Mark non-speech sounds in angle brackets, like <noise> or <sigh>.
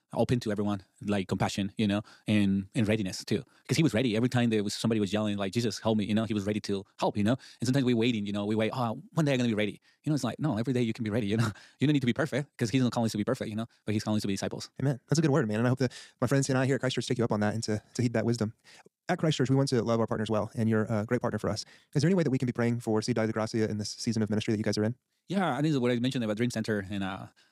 open to everyone, like compassion, you know, and, and readiness too. Because he was ready every time there was somebody was yelling, like, Jesus, help me, you know, he was ready to help, you know. And sometimes we're waiting, you know, we wait, oh, one day I'm going to be ready. You know, it's like, no, every day you can be ready, you know. <laughs> you don't need to be perfect because he's not calling us to be perfect, you know, but he's calling us to be disciples. Amen. That's a good word, man. And I hope that... My friends and I here at Christchurch take you up on that and to, to heed that wisdom. At Christchurch, we want to love our partners well, and you're a great partner for us. Is there any way that we can be praying for Ciudad de Gracia in this season of ministry that you guys are in? Yeah, and this is what I mentioned about Dream Center and, uh,